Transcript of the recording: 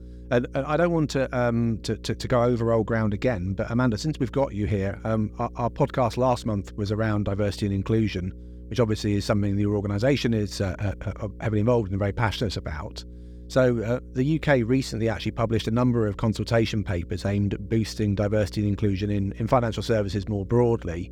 And I don't want to, um, to, to to go over old ground again, but Amanda, since we've got you here, um, our, our podcast last month was around diversity and inclusion, which obviously is something your organisation is uh, heavily involved in and very passionate about. So uh, the UK recently actually published a number of consultation papers aimed at boosting diversity and inclusion in, in financial services more broadly.